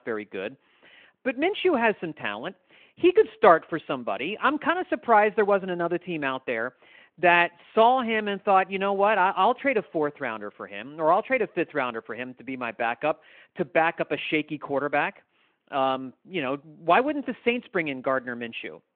very good. But Minshew has some talent. He could start for somebody. I'm kind of surprised there wasn't another team out there that saw him and thought, you know what, I'll trade a fourth rounder for him, or I'll trade a fifth rounder for him to be my backup to back up a shaky quarterback. Um, you know, why wouldn't the Saints bring in Gardner Minshew?